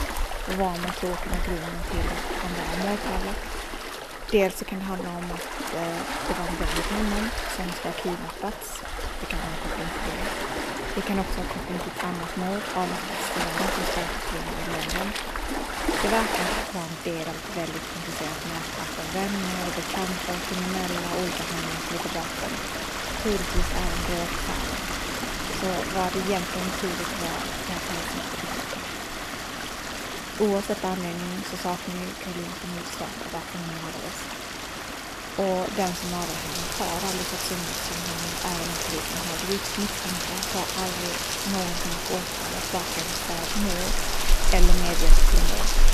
och vad man tror kan vara grunden till att han var måltavla. Dels så kan det handla om att det var en vän till honom som ska ha kidnappats det kan ha en koppling till det. Det kan också ha en koppling till ett annat mord av hans bästa vän som ska rum i London. Det verkar vara en del av ett väldigt komplicerat nätverk av vänner, och bekanta och kriminella olika handlingar som ligger bakom. Troligtvis även drogaffärer. Så vad det egentliga motivet var, det har polisen aldrig gått ut med. Oavsett anledning så saknar ju Karolins familj svar på varför hon mördades. Och den som mördar henne har aldrig fått sona för sina handlingar. Även om polisen har gripit misstänkta så har aldrig någon kunnat åtalas, varken för mord eller medhjälp till mord.